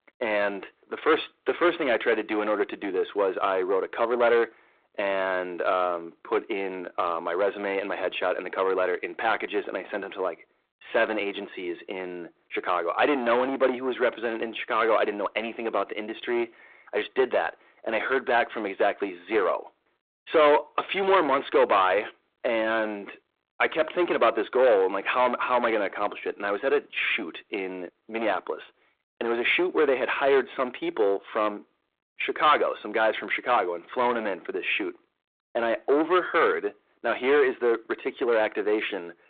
and the first the first thing I tried to do in order to do this was I wrote a cover letter and um, put in uh, my resume and my headshot and the cover letter in packages and I sent them to like seven agencies in chicago i didn't know anybody who was represented in chicago i didn't know anything about the industry. I just did that, and I heard back from exactly zero so a few more months go by and I kept thinking about this goal and like, how, how am I going to accomplish it? And I was at a shoot in Minneapolis and it was a shoot where they had hired some people from Chicago, some guys from Chicago and flown them in for this shoot. And I overheard, now here is the reticular activation